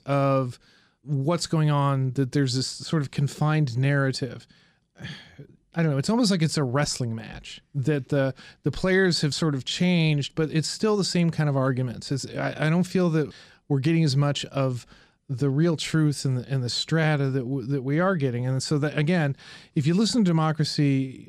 of what's going on that there's this sort of confined narrative i don't know it's almost like it's a wrestling match that the the players have sort of changed but it's still the same kind of arguments it's, I, I don't feel that we're getting as much of the real truth and the, and the strata that w- that we are getting, and so that again, if you listen to democracy